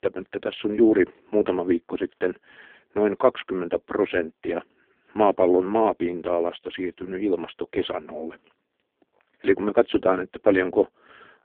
että tässä on juuri muutama viikko sitten noin 20 prosenttia maapallon maapinta-alasta siirtynyt ilmastokesannolle. Eli kun me katsotaan, että paljonko